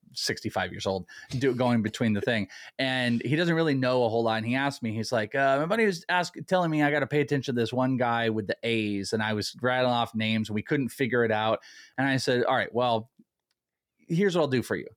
65 years old, do, going between the thing, and he doesn't really know a whole lot. And he asked me, he's like, uh, my buddy was asking, telling me I got to pay attention to this one guy with the A's, and I was rattling off names, and we couldn't figure it out. And I said, all right, well. Here's what I'll do for you.